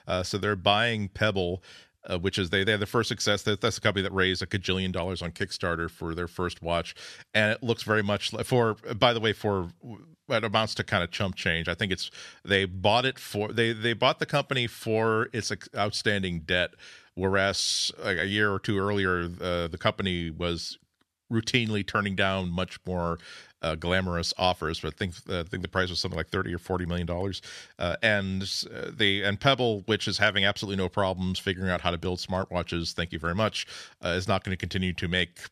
Uh, so they're buying Pebble, uh, which is they they're the first success. That's a company that raised a bajillion dollars on Kickstarter for their first watch, and it looks very much for. By the way, for it amounts to kind of chump change. I think it's they bought it for, they, they bought the company for its outstanding debt, whereas a year or two earlier, uh, the company was. Routinely turning down much more uh, glamorous offers, but I think uh, I think the price was something like thirty or forty million dollars. Uh, and uh, they and Pebble, which is having absolutely no problems figuring out how to build smartwatches, thank you very much, uh, is not going to continue to make